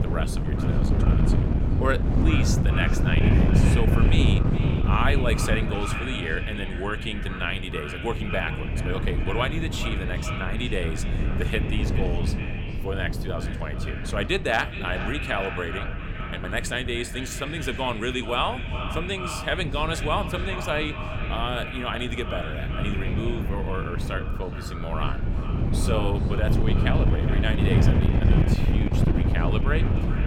the rest of your 2022 or at least the next 90 days. So for me, I like setting goals for the year and then working to the 90 days, like working backwards. but like, okay, what do I need to achieve the next 90 days to hit these goals for the next 2022? So I did that and I'm recalibrating. In my next nine days, things. Some things have gone really well. Some things haven't gone as well. And some things I, uh, you know, I need to get better at. I need to remove or, or or start focusing more on. So, but that's what we calibrate every 90 days. I be I think it's huge to recalibrate